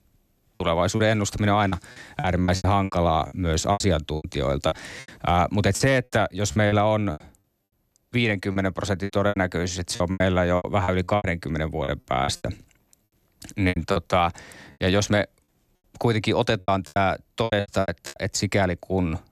tulevaisuuden ennustaminen on aina äärimmäisen hankalaa myös asiantuntijoilta. Ää, mutta et se, että jos meillä on... 50 prosentin todennäköisyys, että se on meillä jo vähän yli 20 vuoden päästä. Niin, tota, ja jos me kuitenkin otetaan tämä todesta, että et sikäli kun